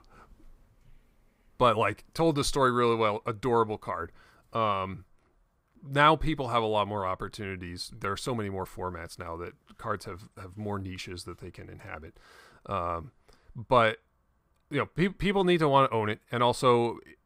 but like told the story really well adorable card um now people have a lot more opportunities there are so many more formats now that cards have have more niches that they can inhabit um but you know pe- people need to want to own it and also